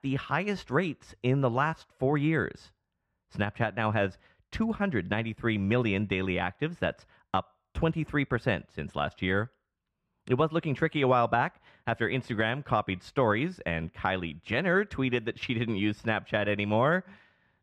the highest rates in the last four years. Snapchat now has 293 million daily actives. That's up 23% since last year. It was looking tricky a while back after Instagram copied stories and Kylie Jenner tweeted that she didn't use Snapchat anymore.